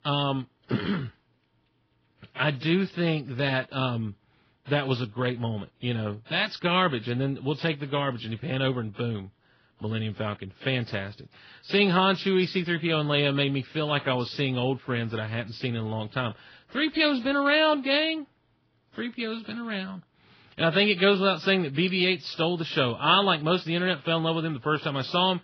I do think that, um, that was a great moment, you know, that's garbage. And then we'll take the garbage and you pan over and boom. Millennium Falcon, fantastic. Seeing Han, Chewie, C-3PO, and Leia made me feel like I was seeing old friends that I hadn't seen in a long time. 3PO's been around, gang. 3PO's been around. And I think it goes without saying that BB-8 stole the show. I, like most of the internet, fell in love with him the first time I saw him,